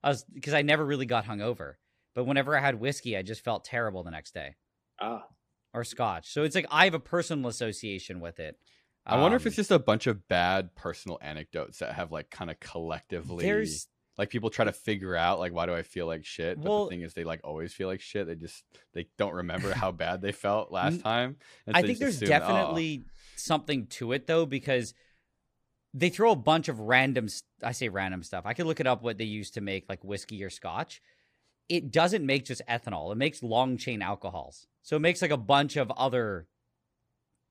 i was because i never really got hung over but whenever i had whiskey i just felt terrible the next day ah oh. or scotch so it's like i have a personal association with it i um, wonder if it's just a bunch of bad personal anecdotes that have like kind of collectively there's like people try to figure out like why do i feel like shit but well, the thing is they like always feel like shit they just they don't remember how bad they felt last time i so think there's assume, definitely oh. something to it though because they throw a bunch of random i say random stuff i could look it up what they use to make like whiskey or scotch it doesn't make just ethanol it makes long chain alcohols so it makes like a bunch of other